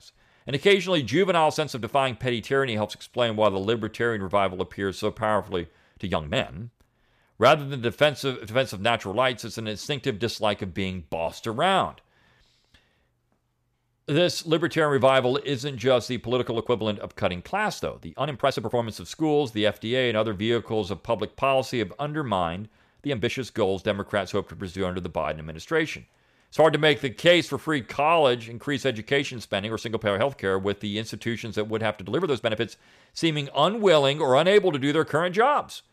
An occasionally juvenile sense of defying petty tyranny helps explain why the libertarian revival appears so powerfully to young men. Rather than the defense, defense of natural rights, it's an instinctive dislike of being bossed around. This libertarian revival isn't just the political equivalent of cutting class, though. The unimpressive performance of schools, the FDA, and other vehicles of public policy have undermined the ambitious goals Democrats hope to pursue under the Biden administration. It's hard to make the case for free college, increased education spending, or single payer health care with the institutions that would have to deliver those benefits seeming unwilling or unable to do their current jobs.